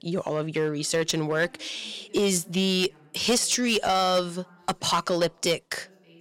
you all of your research and work is the history of apocalyptic